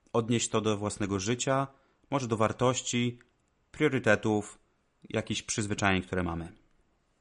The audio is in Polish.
odnieść to do własnego życia, może do wartości, priorytetów, jakichś przyzwyczajeń, które mamy.